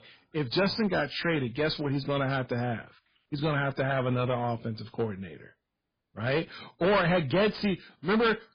if Justin got traded, guess what he's going to have to have? He's going to have to have another offensive coordinator right or had getsy remember